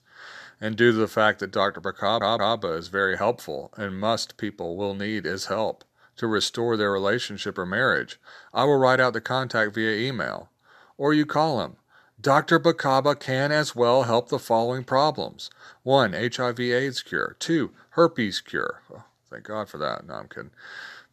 And due to the fact that Dr. Bacaba is very helpful and must people will need his help to restore their relationship or marriage, I will write out the contact via email. Or you call him. Dr. Bacaba can as well help the following problems. 1. HIV AIDS Cure 2. Herpes Cure oh, Thank God for that. No, I'm kidding.